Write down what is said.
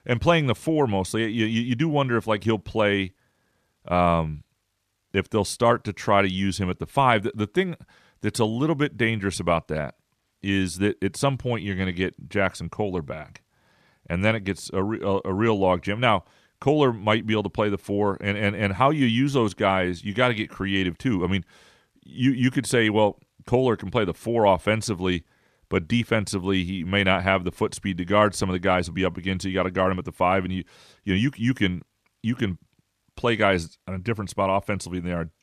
And playing the four mostly, you you do wonder if like he'll play, um. If they'll start to try to use him at the five, the thing that's a little bit dangerous about that is that at some point you're going to get Jackson Kohler back, and then it gets a a real log jam. Now Kohler might be able to play the four, and, and and how you use those guys, you got to get creative too. I mean, you, you could say well Kohler can play the four offensively, but defensively he may not have the foot speed to guard some of the guys. Will be up against him, you. Got to guard him at the five, and you you know you you can you can. Play guys on a different spot offensively than they are